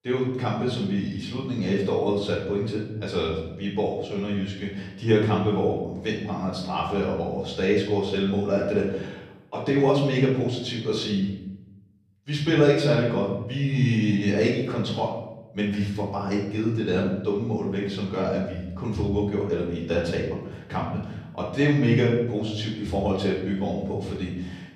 det er jo et kampe, som vi i slutningen af efteråret satte point til. Altså Viborg, Sønderjyske, de her kampe, hvor vind brænder et straffe, og hvor Stages går selvmål og alt det der. Og det er jo også mega positivt at sige, vi spiller ikke særlig godt, vi er ikke i kontrol, men vi får bare ikke givet det der dumme mål væk, som gør, at vi kun får uafgjort, eller vi endda taber kampene. Og det er jo mega positivt i forhold til at bygge ovenpå, fordi